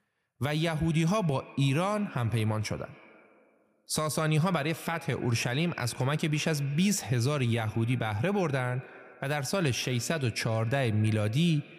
و یهودی ها با ایران هم پیمان شدن. ساسانی ها برای فتح اورشلیم از کمک بیش از 20 هزار یهودی بهره بردن و در سال 614 میلادی